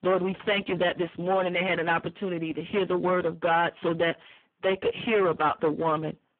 Lord, we thank you that this morning they had an opportunity to hear the word of God so that they could hear about the woman